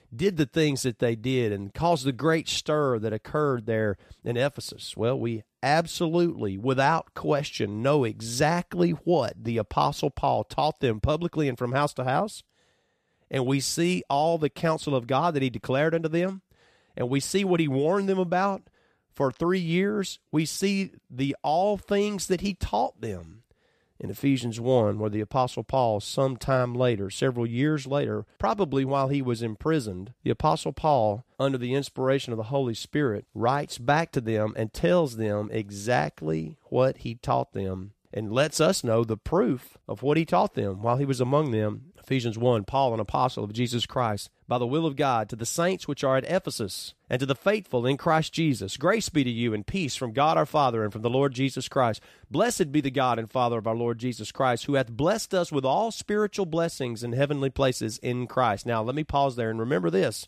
did the things that they did and caused the great stir that occurred there in Ephesus? Well, we absolutely, without question, know exactly what the Apostle Paul taught them publicly and from house to house. And we see all the counsel of God that he declared unto them, and we see what he warned them about. For 3 years we see the all things that he taught them in Ephesians 1 where the apostle Paul some time later several years later probably while he was imprisoned the apostle Paul under the inspiration of the holy spirit writes back to them and tells them exactly what he taught them and lets us know the proof of what he taught them while he was among them ephesians 1 paul an apostle of jesus christ by the will of god to the saints which are at ephesus and to the faithful in christ jesus grace be to you and peace from god our father and from the lord jesus christ blessed be the god and father of our lord jesus christ who hath blessed us with all spiritual blessings in heavenly places in christ now let me pause there and remember this